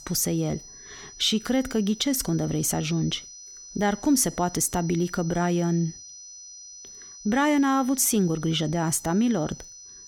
el, și cred că ghicesc unde vrei să ajungi. Dar cum se poate stabili că Brian... Brian a avut singur grijă de asta, milord.